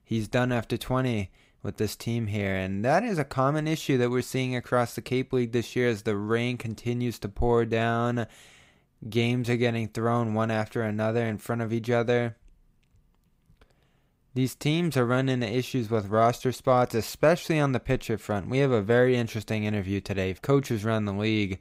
He's done after twenty with this team here, and that is a common issue that we're seeing across the Cape League this year as the rain continues to pour down. Games are getting thrown one after another in front of each other. These teams are running into issues with roster spots, especially on the pitcher front. We have a very interesting interview today. Coaches run the league